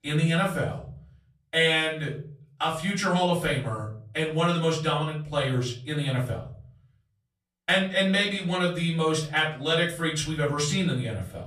in the NFL, and a future Hall of Famer, and one of the most dominant players in the NFL. And, and maybe one of the most athletic freaks we've ever seen in the